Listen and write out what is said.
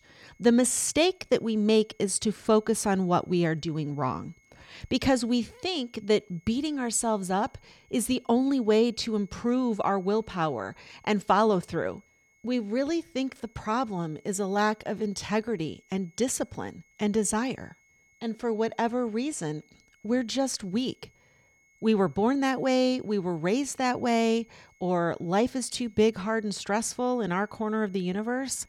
the mistake that we make is to focus on what we are doing wrong. Because we think that beating ourselves up is the only way to improve our willpower and follow through. We really think the problem is a lack of integrity and discipline and desire. And for whatever reason, we're just weak. We were born that way, we were raised that way, or life is too big, hard, and stressful in our corner of the universe.